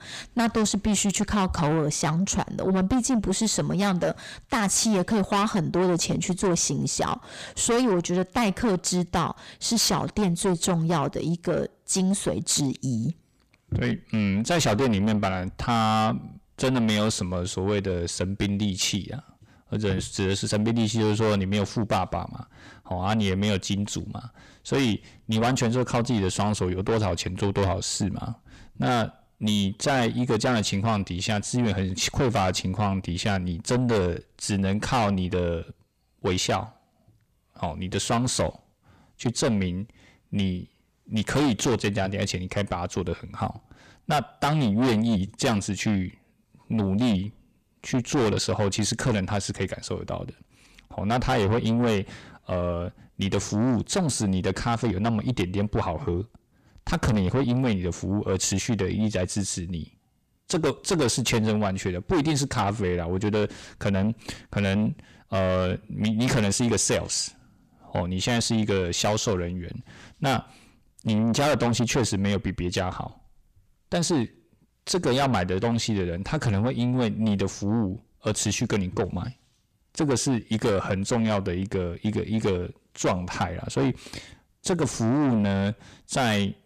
，那都是必须去靠口耳相传的。我们毕竟不是什么样的大企，业，可以花很多的钱去做行销，所以我觉得待客之道是小店最重要的一个精髓之一。对，嗯，在小店里面，本来他真的没有什么所谓的神兵利器啊，或者指的是神兵利器，就是说你没有富爸爸嘛。好啊，你也没有金主嘛，所以你完全是靠自己的双手，有多少钱做多少事嘛。那你在一个这样的情况底下，资源很匮乏的情况底下，你真的只能靠你的微笑，你的双手去证明你你可以做这家店，而且你可以把它做得很好。那当你愿意这样子去努力去做的时候，其实客人他是可以感受得到的。好，那他也会因为。呃，你的服务，纵使你的咖啡有那么一点点不好喝，他可能也会因为你的服务而持续的一直在支持你。这个这个是千真万确的，不一定是咖啡啦。我觉得可能可能呃，你你可能是一个 sales 哦，你现在是一个销售人员。那你们家的东西确实没有比别家好，但是这个要买的东西的人，他可能会因为你的服务而持续跟你购买。这个是一个很重要的一个一个一个状态啦，所以这个服务呢，在